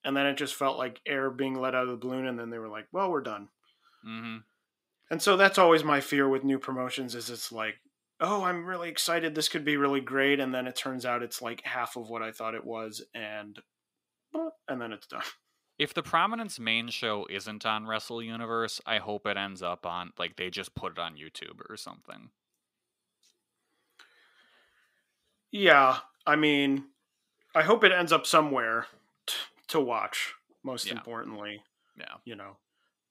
and then it just felt like air being let out of the balloon and then they were like well we're done mm-hmm. and so that's always my fear with new promotions is it's like oh i'm really excited this could be really great and then it turns out it's like half of what i thought it was and and then it's done if the prominence main show isn't on wrestle universe i hope it ends up on like they just put it on youtube or something yeah i mean i hope it ends up somewhere t- to watch most yeah. importantly yeah you know